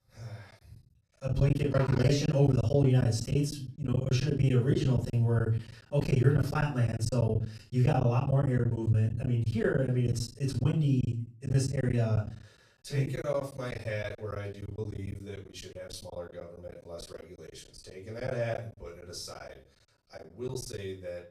a blanket regulation I, over the whole United States, you know, or should it be a regional thing where okay, you're in a flatland so you've got a lot more air movement. I mean, here, I mean it's it's windy in this area. Taking be, off my hat where I do believe that we should have smaller government and less regulations. Taking that hat and putting it aside, I will say that